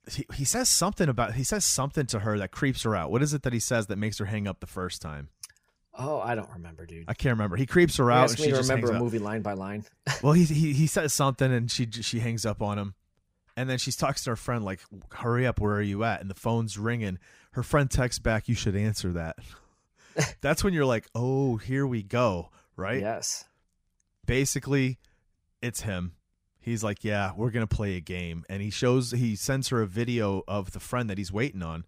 he says something about he says something to her that creeps her out. What is it that he says that makes her hang up the first time? Oh, I don't remember, dude. I can't remember. He creeps her he out. And she just remember hangs a up. movie line by line. Well, he, he he says something and she she hangs up on him, and then she's talks to her friend like, "Hurry up, where are you at?" And the phone's ringing. Her friend texts back, "You should answer that." That's when you're like, "Oh, here we go!" Right? Yes. Basically, it's him. He's like, "Yeah, we're going to play a game." And he shows he sends her a video of the friend that he's waiting on